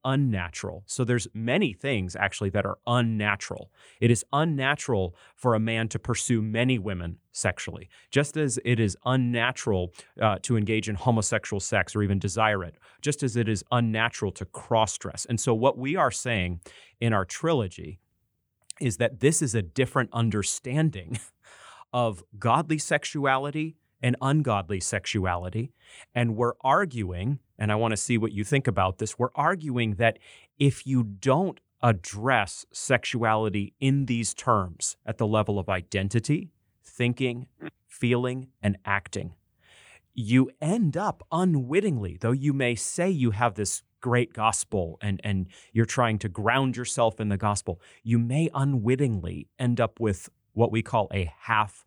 unnatural. So there's many things, actually, that are unnatural. It is unnatural for a man to pursue many women sexually, just as it is unnatural uh, to engage in homosexual sex or even desire it, just as it is unnatural to cross-dress. And so what we are saying in our trilogy— is that this is a different understanding of godly sexuality and ungodly sexuality. And we're arguing, and I want to see what you think about this, we're arguing that if you don't address sexuality in these terms at the level of identity, thinking, feeling, and acting, you end up unwittingly, though you may say you have this great gospel and and you're trying to ground yourself in the gospel you may unwittingly end up with what we call a half